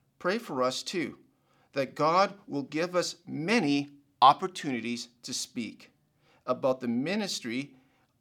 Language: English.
Pray for us, too, that God will give us many. Opportunities to speak about the ministry